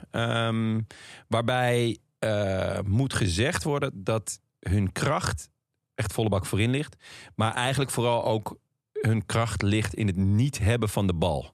Um, waarbij uh, moet gezegd worden dat hun kracht echt volle bak voorin ligt. Maar eigenlijk vooral ook hun kracht ligt in het niet hebben van de bal.